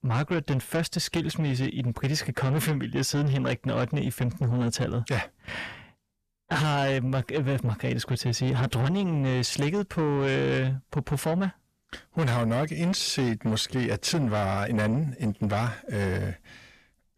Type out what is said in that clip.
Margaret den første skilsmisse i den britiske kongefamilie siden Henrik den 8. i 1500-tallet. Ja. Har, øh, Mar- Hvad, jeg til jeg sige. har dronningen øh, slikket på, øh, på, på, forma? Hun har jo nok indset måske, at tiden var en anden, end den var... Øh...